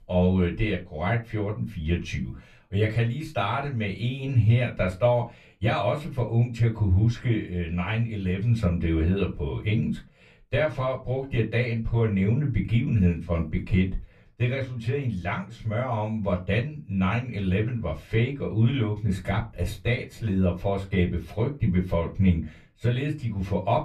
og øh, det er et korrekt 1424. Og jeg kan lige starte med en her, der står, jeg er også for ung til at kunne huske øh, 9-11, som det jo hedder på engelsk. Derfor brugte jeg dagen på at nævne begivenheden for en bekendt. Det resulterer i en lang smør om, hvordan 9-11 var fake og udelukkende skabt af statsledere for at skabe frygt i befolkningen, således de kunne få